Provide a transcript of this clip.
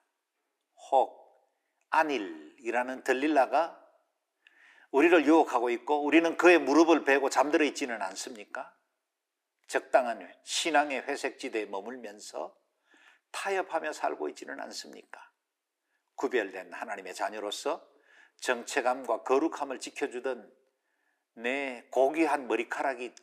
혹 아닐이라는 들릴라가 우리를 유혹하고 있고 우리는 그의 무릎을 베고 잠들어 있지는 않습니까? 적당한 신앙의 회색지대에 머물면서 타협하며 살고 있지는 않습니까? 구별된 하나님의 자녀로서 정체감과 거룩함을 지켜주던 내 고귀한 머리카락이